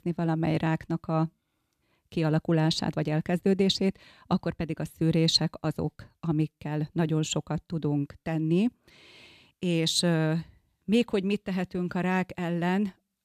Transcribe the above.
valamely ráknak a kialakulását vagy elkezdődését, akkor pedig a szűrések azok, amikkel nagyon sokat tudunk tenni. És euh, még hogy mit tehetünk a rák ellen,